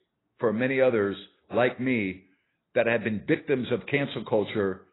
For many others like me, that have been victims of cancel culture